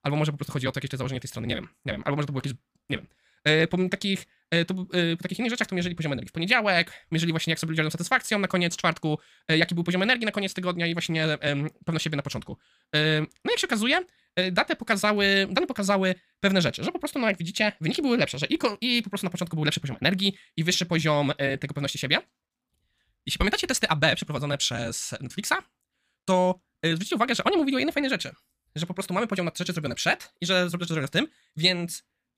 Albo może po prostu chodzi o to jakieś te założenie tej strony. Nie wiem, nie wiem. Albo może to było jakieś. Nie wiem, po takich, to, po takich innych rzeczach to mierzyli poziom energii w poniedziałek, mierzyli właśnie, jak sobie ludzie radzą satysfakcją na koniec czwartku, jaki był poziom energii na koniec tygodnia i właśnie pewność siebie na początku. No i jak się okazuje, dane pokazały, dane pokazały. Pewne rzeczy, że po prostu, no jak widzicie, wyniki były lepsze, że i, ko- i po prostu na początku był lepszy poziom energii i wyższy poziom y, tego pewności siebie. Jeśli pamiętacie testy AB przeprowadzone przez Netflixa, to y, zwróćcie uwagę, że oni mówili o jednej fajnej rzeczy: że po prostu mamy poziom na te rzeczy zrobione przed i że zrobię rzeczy zrobione w tym, więc.